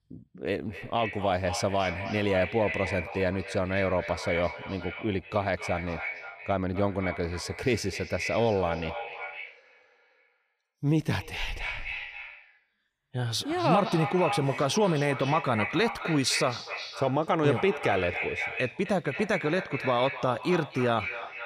alkuvaiheessa vain 4,5 prosenttia ja nyt se on Euroopassa jo niin kuin yli 8, niin kai me nyt jonkinnäköisessä kriisissä tässä ollaan. niin Mitä tehdään? Martinin kuvauksen mukaan Suomi ei ole makannut letkuissa. Se on makannut niin, jo pitkään letkuissa. Et pitääkö, pitääkö letkut vaan ottaa irti? Ja